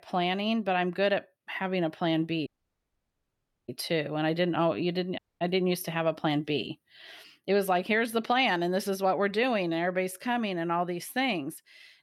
planning. But I'm good at having a plan B too. And I didn't know oh, you didn't. I didn't used to have a plan B. It was like, here's the plan, and this is what we're doing, and everybody's coming, and all these things.